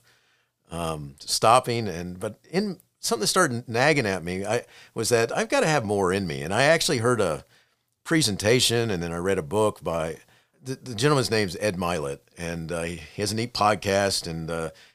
um, stopping. And but in something that started nagging at me, I was that I've got to have more in me. And I actually heard a presentation, and then I read a book by. The gentleman's name is ed Millet and uh, he has a neat podcast and uh,